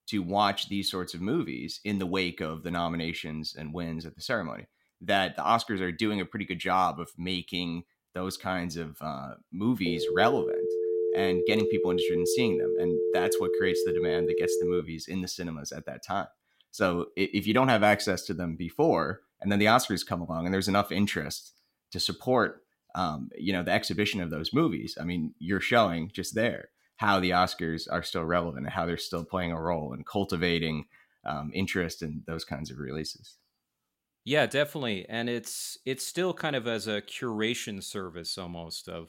to watch these sorts of movies in the wake of the nominations and wins at the ceremony that the oscars are doing a pretty good job of making those kinds of uh, movies relevant and getting people interested in seeing them and that's what creates the demand that gets the movies in the cinemas at that time so if you don't have access to them before and then the oscars come along and there's enough interest to support um, you know the exhibition of those movies i mean you're showing just there how the oscars are still relevant and how they're still playing a role in cultivating um, interest in those kinds of releases yeah, definitely, and it's it's still kind of as a curation service almost of